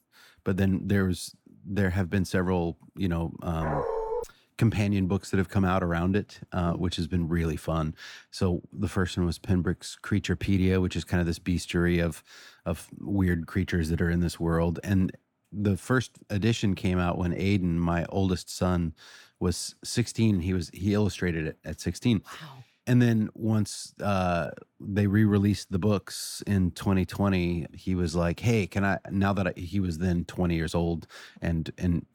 but then there's there have been several, you know, um, companion books that have come out around it, uh, which has been really fun. So the first one was Penbricks' Creaturepedia, which is kind of this bestiary of of weird creatures that are in this world. And the first edition came out when Aiden, my oldest son, was 16. He was he illustrated it at 16. Wow. And then once uh, they re-released the books in 2020, he was like, "Hey, can I?" Now that I, he was then 20 years old and and